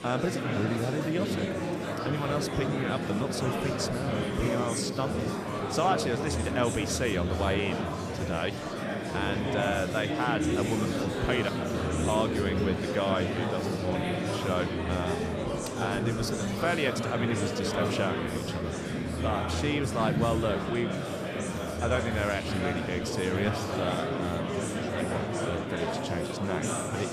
Uh, but is it really that idiotic? Anyone else picking up the not so faint smell of a PR stunt? So actually, I was listening to LBC on the way in today, and uh, they had a woman from Paida arguing with the guy who does the morning show. Um, and it was fairly. I mean, it was just them shouting at each other. But she was like, "Well, look, we. I don't think they're actually really being serious that." Um, they want the village to change its name but it